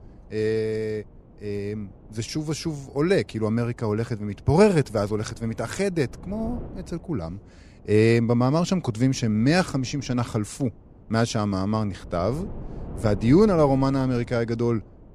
זה אה, אה, שוב ושוב עולה. כאילו אמריקה הולכת ומתפוררת ואז הולכת ומתאחדת, כמו אצל כולם. במאמר שם כותבים ש-150 שנה חלפו מאז שהמאמר נכתב, והדיון על הרומן האמריקאי הגדול,